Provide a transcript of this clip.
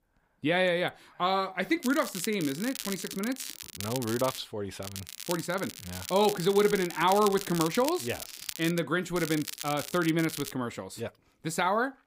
Yeah, yeah, yeah. Uh, I think Rudolph's the same, isn't it? Twenty six minutes. No, Rudolph's forty seven. Forty seven. Yeah. Oh, because it would have been an hour with commercials. Yes. And the Grinch would have been uh, thirty minutes with commercials. Yeah. This hour